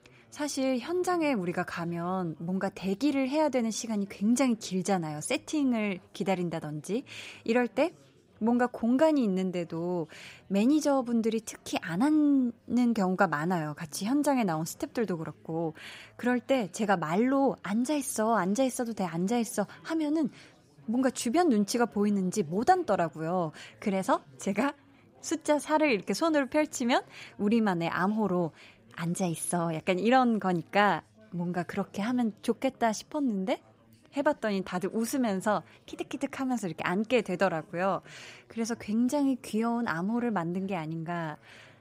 사실 현장에 우리가 가면 뭔가 대기를 해야 되는 시간이 굉장히 길잖아요. 세팅을 기다린다든지. 이럴 때 뭔가 공간이 있는데도 매니저분들이 특히 안 하는 경우가 많아요. 같이 현장에 나온 스탭들도 그렇고. 그럴 때 제가 말로 앉아있어, 앉아있어도 돼, 앉아있어 하면은 뭔가 주변 눈치가 보이는지 못 앉더라고요. 그래서 제가 숫자 4를 이렇게 손으로 펼치면 우리만의 암호로 앉아있어. 약간 이런 거니까 뭔가 그렇게 하면 좋겠다 싶었는데. 해봤더니 다들 웃으면서 키득키득 하면서 이렇게 앉게 되더라고요. 그래서 굉장히 귀여운 암호를 만든 게 아닌가